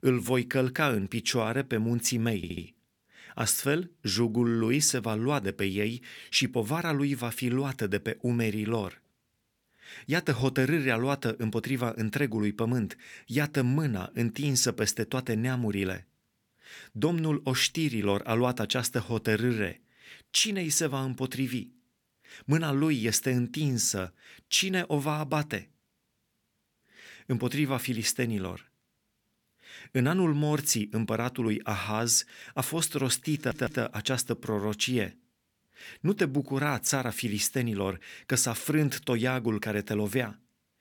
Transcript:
îl voi călca în picioare pe munții mei, Astfel, jugul lui se va lua de pe ei și povara lui va fi luată de pe umerii lor. Iată hotărârea luată împotriva întregului pământ, iată mâna întinsă peste toate neamurile. Domnul oștirilor a luat această hotărâre. Cine îi se va împotrivi? Mâna lui este întinsă. Cine o va abate? Împotriva filistenilor, în anul morții împăratului Ahaz a fost rostită această prorocie: Nu te bucura țara filistenilor că s-a frânt toiagul care te lovea,